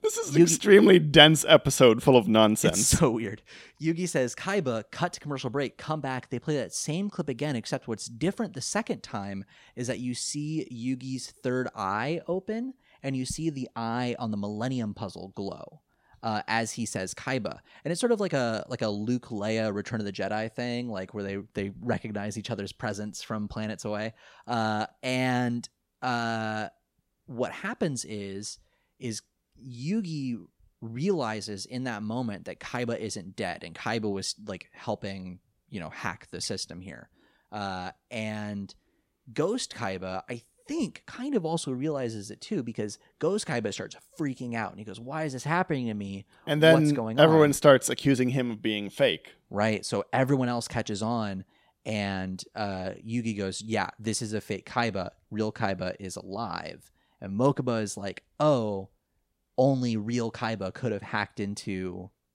this is Yugi, an extremely dense episode full of nonsense. It's so weird. Yugi says, Kaiba, cut to commercial break, come back. They play that same clip again, except what's different the second time is that you see Yugi's third eye open. And you see the eye on the Millennium Puzzle glow uh, as he says Kaiba, and it's sort of like a like a Luke Leia Return of the Jedi thing, like where they they recognize each other's presence from planets away. Uh, and uh, what happens is is Yugi realizes in that moment that Kaiba isn't dead, and Kaiba was like helping you know hack the system here, uh, and Ghost Kaiba, I. Think kind of also realizes it too because Ghost Kaiba starts freaking out and he goes, Why is this happening to me? And then What's going everyone on? starts accusing him of being fake. Right. So everyone else catches on and uh, Yugi goes, Yeah, this is a fake Kaiba. Real Kaiba is alive. And Mokuba is like, Oh, only real Kaiba could have hacked into